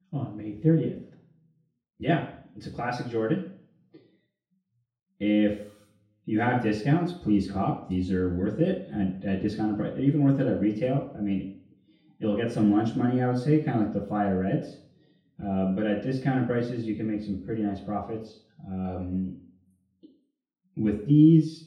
on May 30th. Yeah, it's a classic Jordan. If you have discounts, please cop. These are worth it at, at discounted price. They're even worth it at retail. I mean... You'll get some lunch money, I would say, kind of like the Fire Reds, uh, but at discounted prices, you can make some pretty nice profits um, with these.